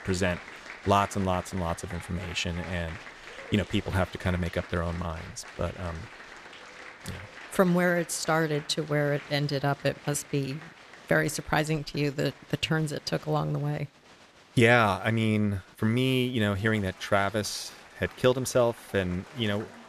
present lots and lots and lots of information and you know people have to kind of make up their own minds but um yeah from where it started to where it ended up it must be very surprising to you the the turns it took along the way yeah i mean for me you know hearing that travis had killed himself and you know